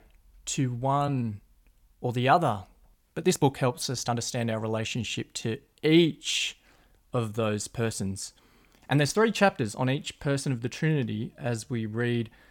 To one or the other, but this book helps us to understand our relationship to each of those persons. And there's three chapters on each person of the Trinity as we read